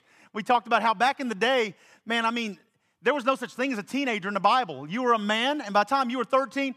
we talked about how back in the day man i mean there was no such thing as a teenager in the bible you were a man and by the time you were 13